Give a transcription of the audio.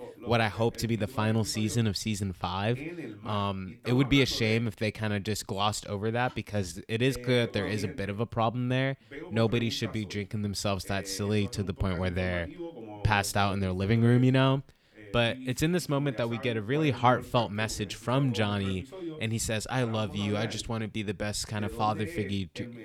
what I hope to be the final season of season five. Um, it would be a shame if they kind of just glossed over that because it is clear that there is a bit of a problem there. Nobody should be drinking themselves that silly to the point where they're passed out in their living room, you know? But it's in this moment that we get a really heartfelt message from Johnny, and he says, I love you. I just want to be the best kind of father figure to,